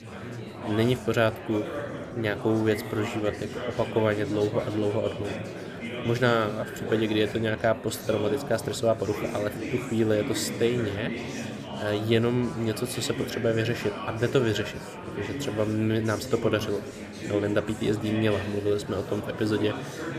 Není v pořádku nějakou věc prožívat jako opakovaně dlouho a dlouho a dlouho. Možná v případě, kdy je to nějaká posttraumatická stresová porucha, ale v tu chvíli je to stejně jenom něco, co se potřebuje vyřešit. A jde to vyřešit, protože třeba nám se to podařilo. Linda PTSD měla. Mluvili jsme o tom v epizodě,